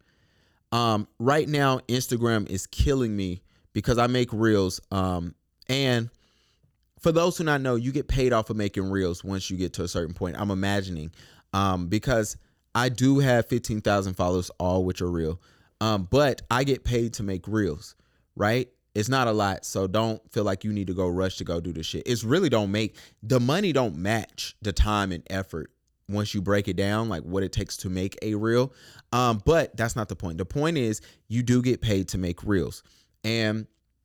um, Right now Instagram is killing me Because I make reels um, And For those who not know You get paid off of making reels Once you get to a certain point I'm imagining um, Because I do have 15,000 followers All which are real um, But I get paid to make reels Right it's not a lot, so don't feel like you need to go rush to go do the shit. It's really don't make the money, don't match the time and effort once you break it down, like what it takes to make a reel. Um, but that's not the point. The point is, you do get paid to make reels. And